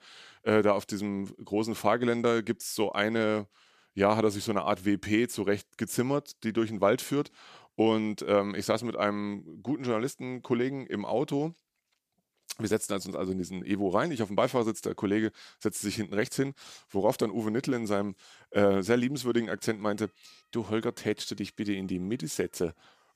da auf diesem großen Fahrgeländer gibt es so eine, ja, hat er sich so eine Art WP zurecht gezimmert, die durch den Wald führt. Und ähm, ich saß mit einem guten Journalistenkollegen im Auto. Wir setzen uns also in diesen Evo rein, ich auf dem Beifahrersitz, der Kollege setzte sich hinten rechts hin, worauf dann Uwe Nittel in seinem äh, sehr liebenswürdigen Akzent meinte, du Holger tätschte dich bitte in die Mitte sätze